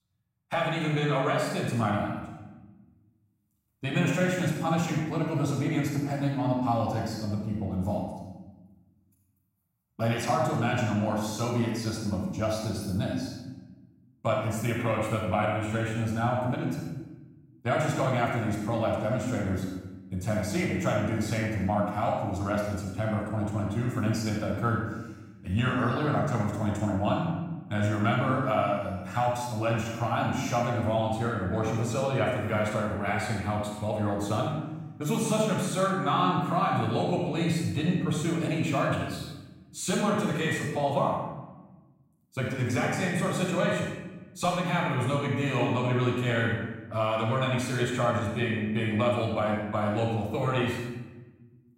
haven't even been arrested, to my knowledge. The administration is punishing political disobedience depending on the politics of the people involved. And it's hard to imagine a more Soviet system of justice than this, but it's the approach that the Biden administration is now committed to. They aren't just going after these pro life demonstrators in Tennessee. They tried to do the same to Mark Houck, who was arrested in September of 2022 for an incident that occurred a year earlier in October of 2021. As you remember, uh, uh, Houck's alleged crime was shoving a volunteer in an abortion facility after the guy started harassing Houck's 12-year-old son. This was such an absurd non-crime that the local police didn't pursue any charges, similar to the case of Paul Vaughn. It's like the exact same sort of situation. Something happened. It was no big deal. Nobody really cared. Uh, there weren't any serious charges being, being leveled by, by local authorities.